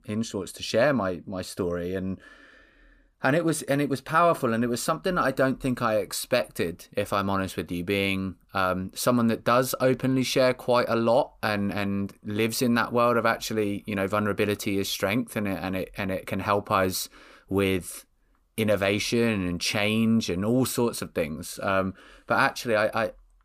in sorts to share my my story and and it was and it was powerful and it was something that I don't think I expected if I'm honest with you being um, someone that does openly share quite a lot and and lives in that world of actually you know vulnerability is strength and it and it and it can help us with innovation and change and all sorts of things um, but actually I, I